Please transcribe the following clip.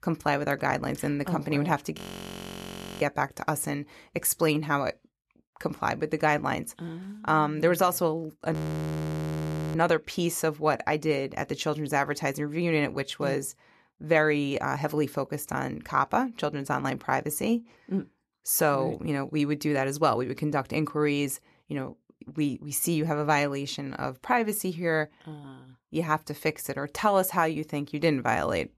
comply with our guidelines? And the company okay. would have to get back to us and explain how it, Comply with the guidelines. Uh-huh. Um, there was also another piece of what I did at the Children's Advertising Review Unit, which was uh-huh. very uh, heavily focused on COPPA, Children's Online Privacy. Uh-huh. So, right. you know, we would do that as well. We would conduct inquiries. You know, we, we see you have a violation of privacy here. Uh-huh. You have to fix it or tell us how you think you didn't violate